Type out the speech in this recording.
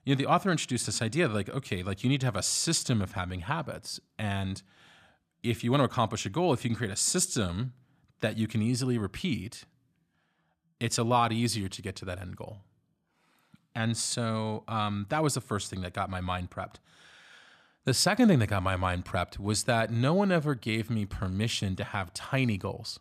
You know, the author introduced this idea that like, okay, like you need to have a system of having habits, and if you want to accomplish a goal, if you can create a system that you can easily repeat, it's a lot easier to get to that end goal. And so um, that was the first thing that got my mind prepped. The second thing that got my mind prepped was that no one ever gave me permission to have tiny goals.